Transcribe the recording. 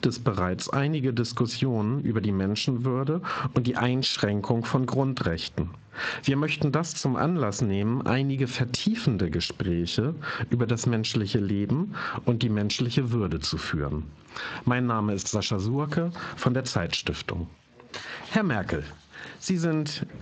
es bereits einige Diskussionen über die Menschenwürde und die Einschränkung von Grundrechten. Wir möchten das zum Anlass nehmen, einige vertiefende Gespräche über das menschliche Leben und die menschliche Würde zu führen. Mein Name ist Sascha Surke von der Zeitstiftung. Herr Merkel, Sie sind